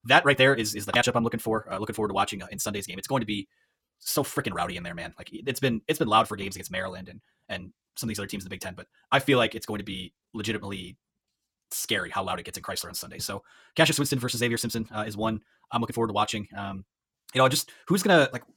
that right there is is the matchup i'm looking for uh, looking forward to watching uh, in sunday's game it's going to be so freaking rowdy in there man like it's been it's been loud for games against maryland and and some of these other teams in the big ten but i feel like it's going to be legitimately scary how loud it gets in chrysler on sunday so cassius winston versus xavier simpson uh, is one i'm looking forward to watching um, you know i just Who's gonna like?